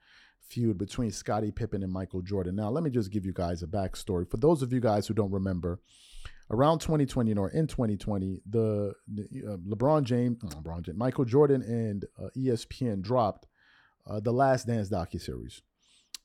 feud between Scottie Pippen and Michael Jordan. Now, let me just give you guys a backstory. For those of you guys who don't remember, Around 2020, or in 2020, the uh, LeBron, James, LeBron James, Michael Jordan, and uh, ESPN dropped uh, the Last Dance docu series.